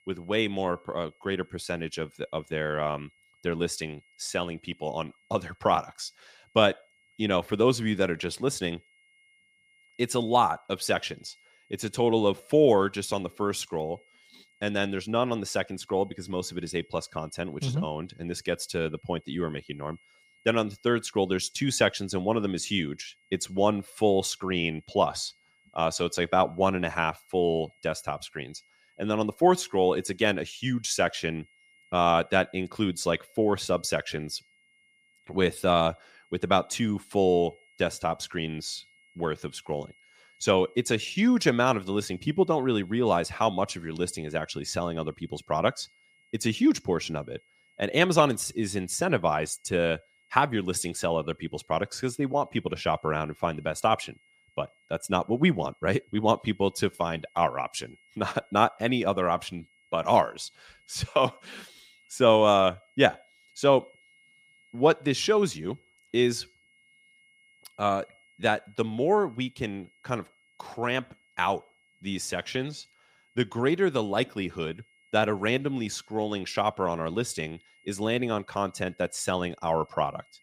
with way more a greater percentage of, the, of their um, their listing selling people on other products but you know for those of you that are just listening it's a lot of sections it's a total of four just on the first scroll and then there's none on the second scroll because most of it is a plus content which mm-hmm. is owned and this gets to the point that you are making norm then on the third scroll there's two sections and one of them is huge it's one full screen plus uh, so it's like about one and a half full desktop screens and then on the fourth scroll, it's again a huge section uh, that includes like four subsections, with uh, with about two full desktop screens worth of scrolling. So it's a huge amount of the listing. People don't really realize how much of your listing is actually selling other people's products. It's a huge portion of it, and Amazon is incentivized to have your listing sell other people's products because they want people to shop around and find the best option. But that's not what we want, right? We want people to find our option, not not any other option but ours. So, so uh, yeah. So, what this shows you is uh, that the more we can kind of cramp out these sections, the greater the likelihood that a randomly scrolling shopper on our listing is landing on content that's selling our product